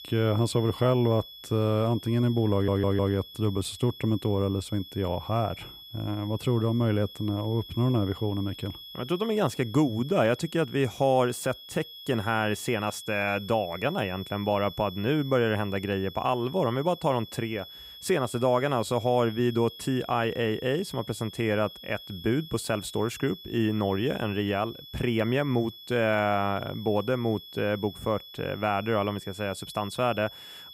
han sa väl själv att uh, antingen är bolaget dubbelt så stort om ett år eller så är inte jag här. Uh, vad tror du om möjligheterna att uppnå den här visionen Mikael? Jag tror att de är ganska goda. Jag tycker att vi har sett tecken här de senaste dagarna egentligen bara på att nu börjar det hända grejer på allvar. Om vi bara tar de tre senaste dagarna så har vi då TIAA som har presenterat ett bud på Self Storage Group i Norge. En rejäl premie mot eh, både mot bokfört värde, eller om vi ska säga substansvärde